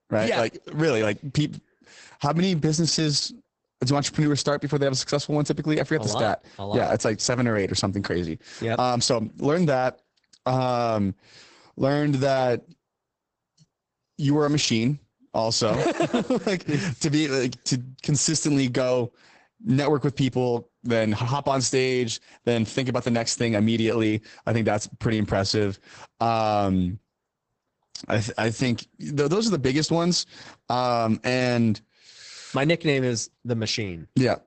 right? Yeah. Like really, like people How many businesses do entrepreneurs start before they have a successful one typically? I forget the lot. stat. Yeah, it's like 7 or 8 or something crazy. Yep. Um so learn that um learned that you were a machine also like to be like, to consistently go network with people then hop on stage then think about the next thing immediately i think that's pretty impressive um i th- i think th- those are the biggest ones um and my nickname is the machine yeah